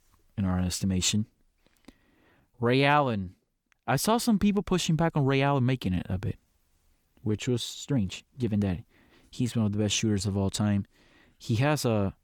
in our estimation. Ray Allen, I saw some people pushing back on Ray Allen making it a bit, which was strange given that he's one of the best shooters of all time. He has a